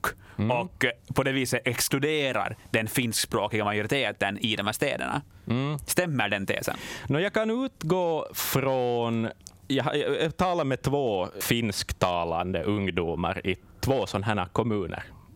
mm. och på det viset exkluderar den finskspråkiga majoriteten i de här städerna. Mm. Stämmer den tesen? No, jag kan utgå från... Jag har talat med två finsktalande ungdomar i två sådana här kommuner.